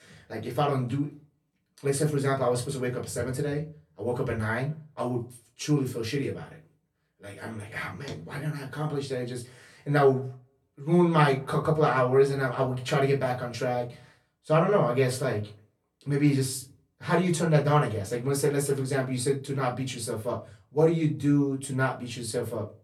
like if I don't do, let's say for example, I was supposed to wake up at seven today. I woke up at nine. I would f- truly feel shitty about it. Like I'm like, ah oh, man, why didn't I accomplish that? Just, and I would. Ruin my couple of hours and i would try to get back on track so i don't know i guess like maybe just how do you turn that down i guess like when I say, let's say for example you said to not beat yourself up what do you do to not beat yourself up